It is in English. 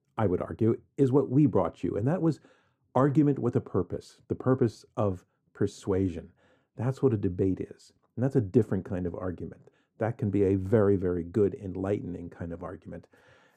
I would argue is what we brought you and that was argument with a purpose the purpose of persuasion that's what a debate is and that's a different kind of argument that can be a very very good enlightening kind of argument